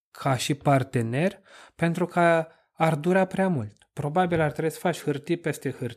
ca și partener, pentru că ar dura prea mult. Probabil ar trebui să faci hârtii peste